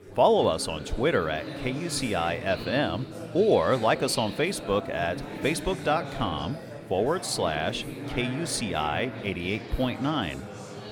Follow us on Twitter at KUCIFM or like us on Facebook at facebook.com/forward/slash KUCI eighty-eight point nine.